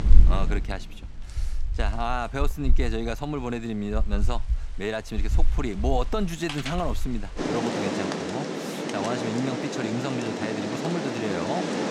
어, 그렇게 하십시오. 자, 아, 배우스님께 저희가 선물 보내드리면서 매일 아침 이렇게 속풀이, 뭐 어떤 주제든 상관 없습니다. 이런 것도 괜찮고. 자, 원하시면 익명피처리 음성 변전 다 해드리고 선물도 드려요.